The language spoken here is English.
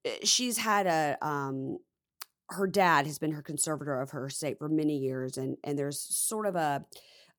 she's had a um her dad has been her conservator of her estate for many years and and there's sort of a